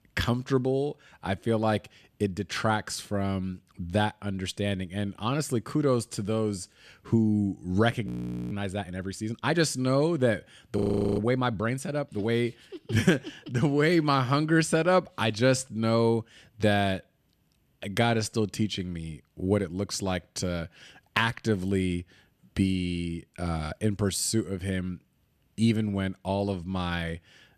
comfortable i feel like it detracts from that understanding. And honestly, kudos to those who recognize that in every season. I just know that the way my brain set up, the way, the, the way my hunger set up, I just know that God is still teaching me what it looks like to actively be, uh, in pursuit of him. Even when all of my